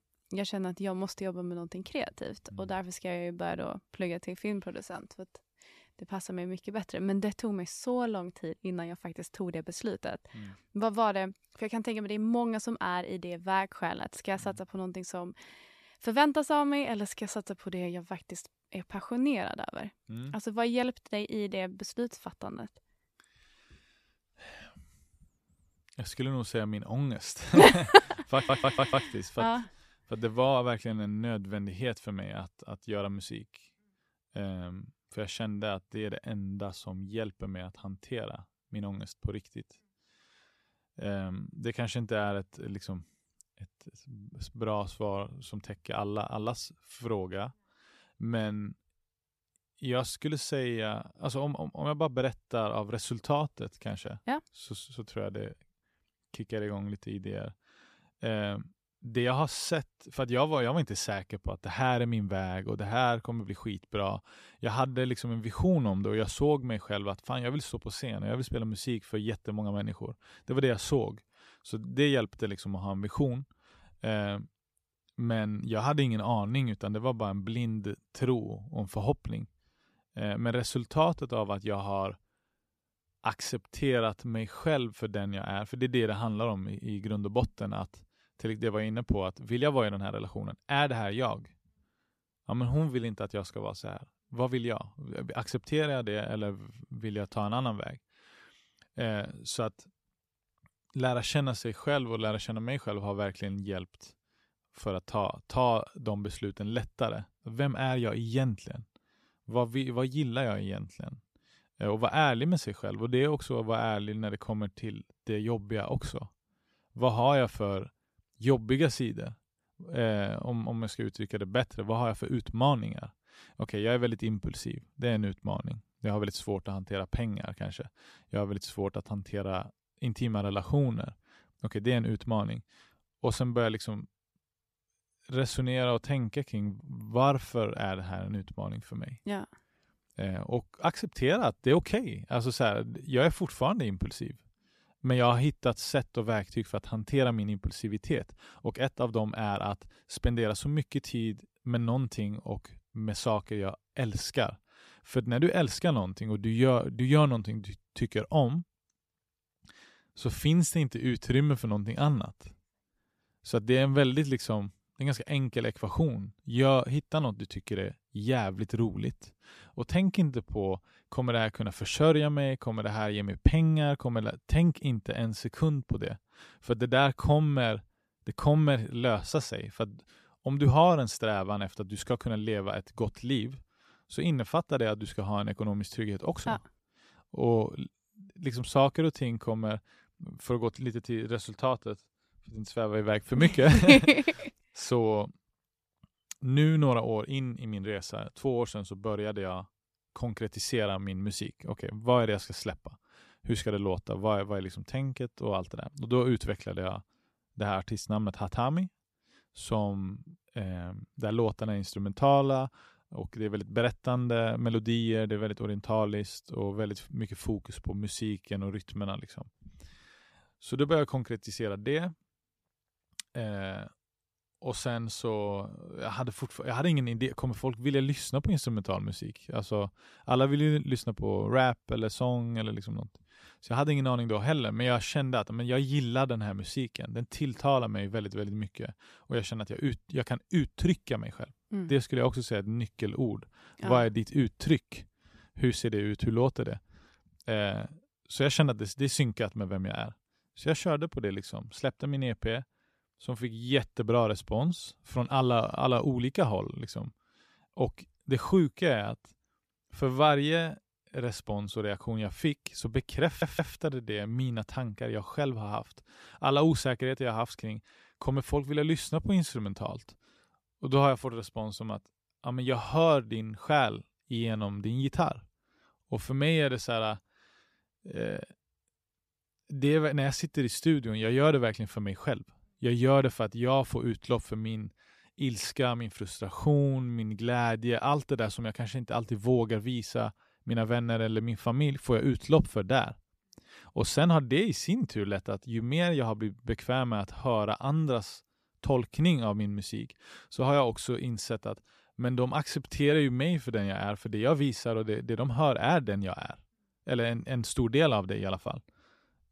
jag känner att jag måste jobba med någonting kreativt. Mm. Och därför ska jag ju börja då plugga till filmproducent, för att det passar mig mycket bättre. Men det tog mig så lång tid innan jag faktiskt tog det beslutet. Mm. Vad var det, för jag kan tänka mig det är många som är i det vägskälet, ska jag satsa på någonting som Förväntas av mig eller ska jag satsa på det jag faktiskt är passionerad över? Mm. Alltså, vad hjälpte dig i det beslutsfattandet? Jag skulle nog säga min ångest, faktiskt. För, ja. att, för att det var verkligen en nödvändighet för mig att, att göra musik. Um, för jag kände att det är det enda som hjälper mig att hantera min ångest på riktigt. Um, det kanske inte är ett liksom... Ett bra svar som täcker alla, allas fråga. Men jag skulle säga alltså om, om, om jag bara berättar av resultatet kanske. Ja. Så, så tror jag det kickar igång lite idéer. Eh, det jag har sett För att jag, var, jag var inte säker på att det här är min väg. Och det här kommer att bli skitbra. Jag hade liksom en vision om det. Och jag såg mig själv att fan, jag vill stå på scen. Och jag vill spela musik för jättemånga människor. Det var det jag såg. Så det hjälpte liksom att ha en vision. Men jag hade ingen aning utan det var bara en blind tro och en förhoppning. Men resultatet av att jag har accepterat mig själv för den jag är, för det är det det handlar om i grund och botten. att till Det jag var inne på, att vill jag vara i den här relationen? Är det här jag? Ja, men hon vill inte att jag ska vara så här. Vad vill jag? Accepterar jag det eller vill jag ta en annan väg? Så att lära känna sig själv och lära känna mig själv har verkligen hjälpt för att ta, ta de besluten lättare. Vem är jag egentligen? Vad, vi, vad gillar jag egentligen? Eh, och vara ärlig med sig själv. och Det är också att vara ärlig när det kommer till det jobbiga också. Vad har jag för jobbiga sidor? Eh, om, om jag ska uttrycka det bättre. Vad har jag för utmaningar? Okej, okay, jag är väldigt impulsiv. Det är en utmaning. Jag har väldigt svårt att hantera pengar kanske. Jag har väldigt svårt att hantera Intima relationer. Okay, det är en utmaning. Och sen börja liksom resonera och tänka kring varför är det här en utmaning för mig? Yeah. Och acceptera att det är okej. Okay. Alltså jag är fortfarande impulsiv. Men jag har hittat sätt och verktyg för att hantera min impulsivitet. Och ett av dem är att spendera så mycket tid med någonting och med saker jag älskar. För när du älskar någonting och du gör, du gör någonting du tycker om så finns det inte utrymme för någonting annat. Så att det är en väldigt, liksom, en ganska enkel ekvation. Gör, hitta något du tycker är jävligt roligt. Och tänk inte på, kommer det här kunna försörja mig? Kommer det här ge mig pengar? Kommer, tänk inte en sekund på det. För det där kommer, det kommer lösa sig. För att om du har en strävan efter att du ska kunna leva ett gott liv, så innefattar det att du ska ha en ekonomisk trygghet också. Ja. Och liksom, saker och ting kommer för att gå till, lite till resultatet, det inte sväva iväg för mycket. så nu, några år in i min resa, två år sedan så började jag konkretisera min musik. Okay, vad är det jag ska släppa? Hur ska det låta? Vad är, vad är liksom tänket och allt det där? Och då utvecklade jag det här artistnamnet Hatami, som, eh, där låtarna är instrumentala och det är väldigt berättande melodier. Det är väldigt orientaliskt och väldigt mycket fokus på musiken och rytmerna. Liksom. Så då började jag konkretisera det. Eh, och sen så, jag hade, fortfar- jag hade ingen idé, kommer folk vilja lyssna på instrumentalmusik? musik? Alltså, alla vill ju lyssna på rap eller sång eller liksom något. Så jag hade ingen aning då heller, men jag kände att men jag gillar den här musiken. Den tilltalar mig väldigt, väldigt mycket. Och jag känner att jag, ut- jag kan uttrycka mig själv. Mm. Det skulle jag också säga ett nyckelord. Ja. Vad är ditt uttryck? Hur ser det ut? Hur låter det? Eh, så jag kände att det, det är med vem jag är. Så Jag körde på det liksom. Släppte min EP som fick jättebra respons från alla, alla olika håll. Liksom. Och det sjuka är att för varje respons och reaktion jag fick så bekräftade det mina tankar jag själv har haft. Alla osäkerheter jag har haft kring kommer folk vilja lyssna på instrumentalt? Och då har jag fått respons som att ja, men jag hör din själ genom din gitarr. Och för mig är det så här... Eh, det, när jag sitter i studion, jag gör det verkligen för mig själv. Jag gör det för att jag får utlopp för min ilska, min frustration, min glädje. Allt det där som jag kanske inte alltid vågar visa mina vänner eller min familj, får jag utlopp för där. Och Sen har det i sin tur lett att ju mer jag har blivit bekväm med att höra andras tolkning av min musik så har jag också insett att men de accepterar ju mig för den jag är för det jag visar och det, det de hör är den jag är. Eller en, en stor del av det i alla fall.